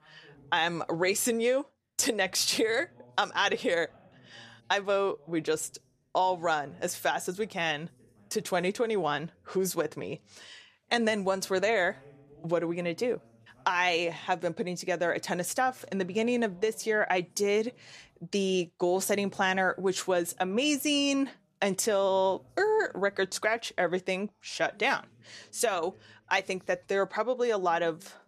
I'm racing you to next year. I'm out of here. I vote we just all run as fast as we can to 2021. Who's with me? And then once we're there, what are we gonna do? I have been putting together a ton of stuff. In the beginning of this year, I did the goal setting planner, which was amazing until er, record scratch, everything shut down. So I think that there are probably a lot of